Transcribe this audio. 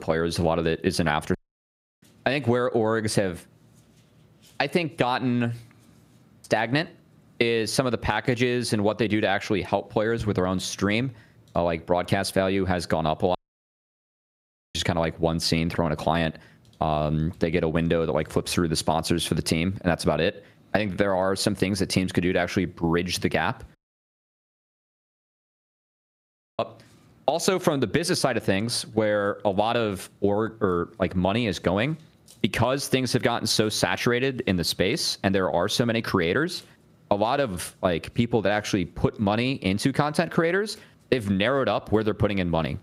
players, a lot of it is an afterthought. I think where orgs have, I think gotten stagnant, is some of the packages and what they do to actually help players with their own stream. Uh, like broadcast value has gone up a lot is just kind of like one scene throwing a client. Um, they get a window that like flips through the sponsors for the team, and that's about it. I think that there are some things that teams could do to actually bridge the gap up. Also from the business side of things, where a lot of or, or like money is going, because things have gotten so saturated in the space and there are so many creators, a lot of like people that actually put money into content creators, they've narrowed up where they're putting in money